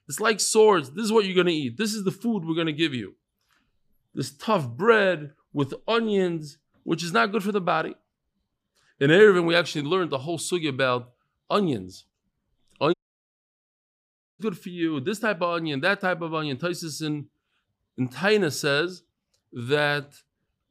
It's like swords. This is what you're gonna eat. This is the food we're gonna give you. This tough bread with onions. Which is not good for the body. In everything, we actually learned the whole Sugi about onions. Onions good for you. This type of onion, that type of onion, Tytocin. and Taina says that